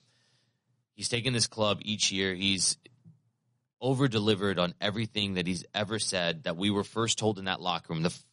he's taken this club each year he's over delivered on everything that he's ever said that we were first told in that locker room the